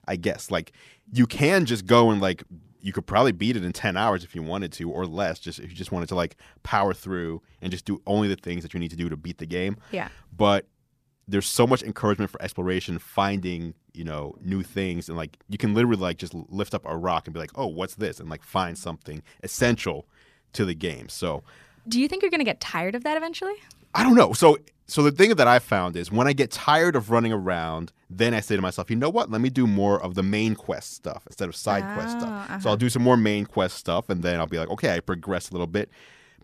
I guess like you can just go and like you could probably beat it in 10 hours if you wanted to or less just if you just wanted to like power through and just do only the things that you need to do to beat the game. Yeah. But there's so much encouragement for exploration, finding, you know, new things and like you can literally like just lift up a rock and be like, "Oh, what's this?" and like find something essential to the game. So Do you think you're going to get tired of that eventually? I don't know. So so the thing that i found is when i get tired of running around then i say to myself you know what let me do more of the main quest stuff instead of side oh, quest uh-huh. stuff so i'll do some more main quest stuff and then i'll be like okay i progress a little bit